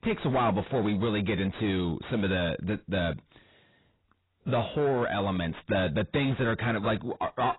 takes a while before we really get into some of the the the, the horror elements, the the things that are kind of like